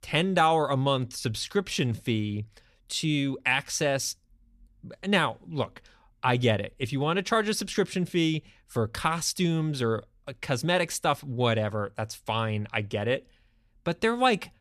ten dollar a month subscription fee to access. Now, look, I get it. If you want to charge a subscription fee for costumes or cosmetic stuff whatever that's fine i get it but they're like